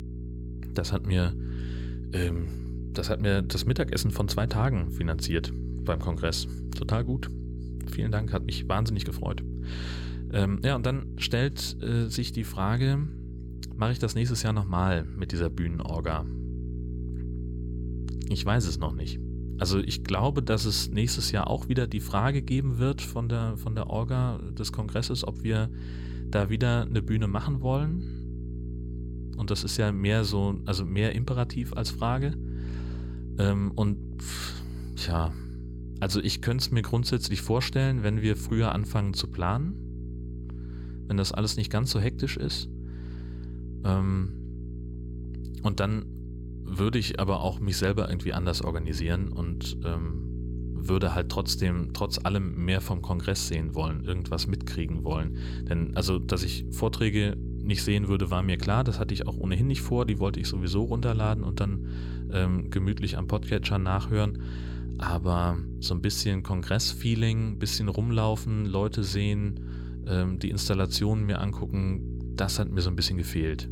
Das hat mir das, hat mir das Mittagessen von zwei Tagen finanziert beim Kongress. Total gut. Vielen Dank, hat mich wahnsinnig gefreut. Ähm, ja, und dann stellt äh, sich die Frage, mache ich das nächstes Jahr nochmal mit dieser Bühnenorga? Ich weiß es noch nicht. Also ich glaube, dass es nächstes Jahr auch wieder die Frage geben wird von der, von der Orga des Kongresses, ob wir da wieder eine Bühne machen wollen. Und das ist ja mehr so, also mehr Imperativ als Frage. Ähm, und pff, ja, also, ich könnte es mir grundsätzlich vorstellen, wenn wir früher anfangen zu planen, wenn das alles nicht ganz so hektisch ist. Ähm, und dann würde ich aber auch mich selber irgendwie anders organisieren und ähm, würde halt trotzdem, trotz allem, mehr vom Kongress sehen wollen, irgendwas mitkriegen wollen. Denn, also, dass ich Vorträge nicht sehen würde, war mir klar. Das hatte ich auch ohnehin nicht vor. Die wollte ich sowieso runterladen und dann ähm, gemütlich am Podcatcher nachhören. Aber so ein bisschen Kongress-Feeling, bisschen rumlaufen, Leute sehen, die Installationen mir angucken, das hat mir so ein bisschen gefehlt.